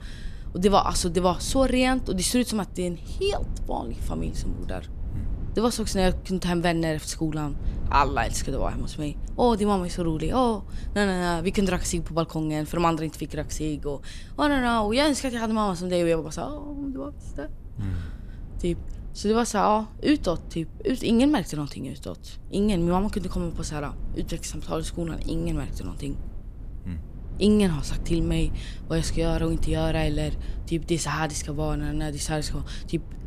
Och det var, alltså, det var så rent och det såg ut som att det är en helt vanlig familj som bor där. Mm. Det var så också när jag kunde ta hem vänner efter skolan. Alla älskade att vara hemma hos mig. Och mamma mamma så rolig. Oh, na, na, na. vi kunde dra sig på balkongen för de andra inte fick dra sig och, oh, no, no. jag önskar att jag hade mamma som det Jag var bara så oh, du var mm. typ. så. Typ det var så ja, utåt typ ingen märkte någonting utåt. Ingen. Min mamma kunde komma på så här utvecklingssamtal i skolan, ingen märkte någonting. Ingen har sagt till mig vad jag ska göra och inte göra, eller typ det är så här det ska vara när det, det ska vara. Ja, typ,